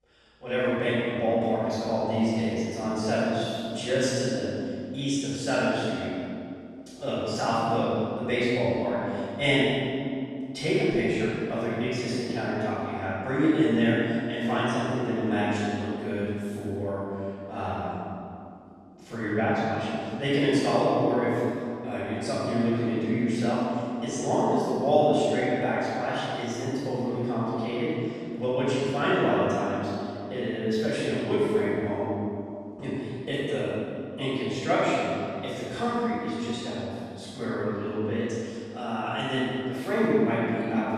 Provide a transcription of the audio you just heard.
whatever Bankland Ballpark is called these days. It's on 7th just to the east of 7th Street uh, south of the the baseball park and Take a picture of the existing countertop you have. Bring it in there and find something that'll match and look good for, uh, for your backsplash. And they can install it, or if uh, it's something you're looking to do yourself, as long as the wall is straight, a backsplash isn't overly complicated. But what you find a lot of times, especially in a wood framed home, you if the in construction, if the concrete is just out of square or a little bit, uh, and then the framing might be out of